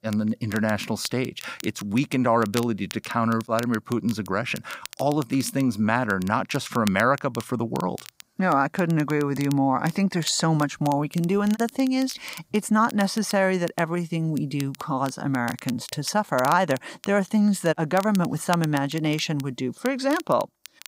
in the international stage. It's weakened our ability to counter Vladimir Putin's aggression. All of these things matter not just for America, but for the world. No, I couldn't agree with you more. I think there's so much more we can do. And the thing is, it's not necessary that everything we do cause Americans to suffer either. There are things that a government with some imagination would do. For example,